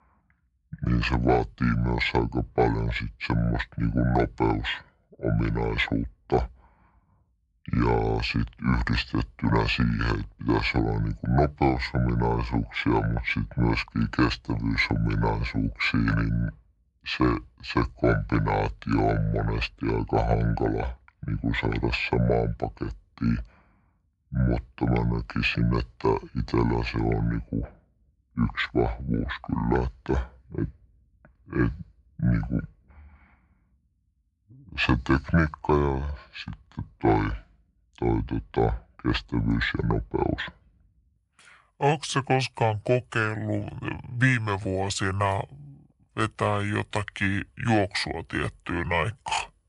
niin se vaatii myös aika paljon sitten semmoista niin kuin nopeusominaisuutta ja sitten yhdistettynä siihen, että pitäisi olla niin kuin nopeusominaisuuksia, mutta sitten myöskin kestävyysominaisuuksia. Niin se, se kombinaatio on monesti aika hankala niin kuin saada samaan pakettiin, mutta mä näkisin, että itsellä se on niin kuin yksi vahvuus kyllä, että et, et, niin kuin se tekniikka ja sitten toi, toi tota kestävyys ja nopeus. Onko se koskaan kokeillut että viime vuosina vetää jotakin juoksua tiettyyn aikaan?